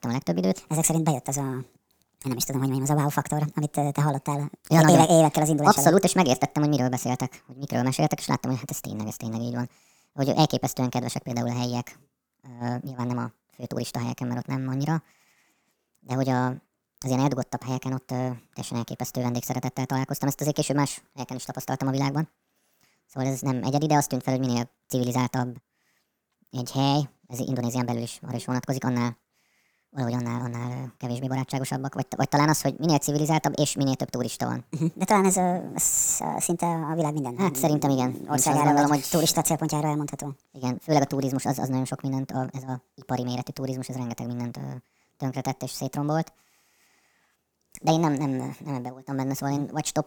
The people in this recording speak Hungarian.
a legtöbb időt. Ezek szerint bejött az a én Nem is tudom, hogy mennyi az a Wow Faktor, amit te hallottál ja, a nagyon. évekkel az előtt. Abszolút, alatt. és megértettem, hogy miről beszéltek, hogy mikről meséltek, és láttam, hogy hát ez tényleg, ez tényleg így van. Hogy elképesztően kedvesek például a helyiek, nyilván nem a fő turista helyeken, mert ott nem annyira. De hogy az ilyen eldugottabb helyeken ott teljesen elképesztő vendégszeretettel találkoztam, ezt azért később más. Melyeken is tapasztaltam a világban. Szóval ez nem egyedi, de azt tűnt fel, hogy minél civilizáltabb egy hely, ez Indonézián belül is arra is vonatkozik, annál valahogy annál annál kevésbé barátságosabbak. Vagy, vagy talán az, hogy minél civilizáltabb és minél több turista van. De talán ez a, a szinte a világ minden. Hát szerintem igen, országára. Gondolom, vagy hogy turista célpontjára elmondható. Igen, főleg a turizmus az az nagyon sok mindent, a, ez az ipari méretű turizmus, ez rengeteg mindent ö, tönkretett és szétrombolt. De én nem, nem nem ebbe voltam benne, szóval én vagy